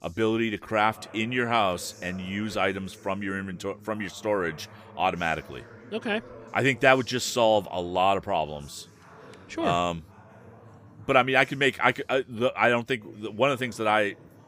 ability to craft in your house and use items from your from your storage automatically. Okay. I think that would just solve a lot of problems. Sure. Um, but I mean, I could make I could uh, the, I don't think one of the things that I